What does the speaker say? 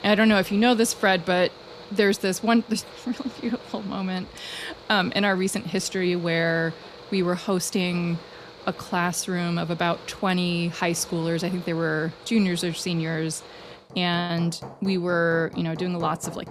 i don't know if you know this fred but there's this one this really beautiful moment um, in our recent history where we were hosting a classroom of about 20 high schoolers i think they were juniors or seniors and we were, you know, doing lots of